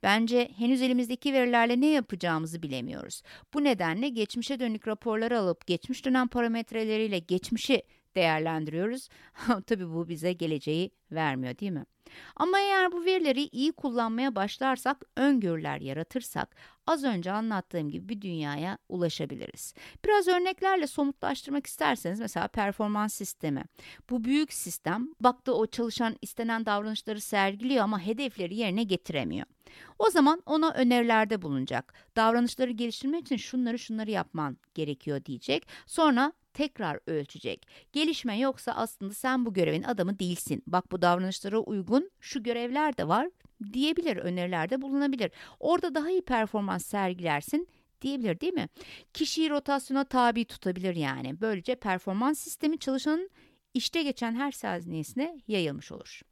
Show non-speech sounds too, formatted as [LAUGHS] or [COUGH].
Bence henüz elimizdeki verilerle ne yapacağımızı bilemiyoruz. Bu nedenle geçmişe dönük raporları alıp geçmiş dönem parametreleriyle geçmişi değerlendiriyoruz. [LAUGHS] Tabi bu bize geleceği vermiyor değil mi? Ama eğer bu verileri iyi kullanmaya başlarsak, öngörüler yaratırsak, az önce anlattığım gibi bir dünyaya ulaşabiliriz. Biraz örneklerle somutlaştırmak isterseniz mesela performans sistemi. Bu büyük sistem baktı o çalışan istenen davranışları sergiliyor ama hedefleri yerine getiremiyor. O zaman ona önerilerde bulunacak. Davranışları geliştirmek için şunları şunları yapman gerekiyor diyecek. Sonra tekrar ölçecek. Gelişme yoksa aslında sen bu görevin adamı değilsin. Bak bu davranışlara uygun şu görevler de var diyebilir önerilerde bulunabilir. Orada daha iyi performans sergilersin diyebilir değil mi? Kişiyi rotasyona tabi tutabilir yani. Böylece performans sistemi çalışanın işte geçen her saniyesine yayılmış olur.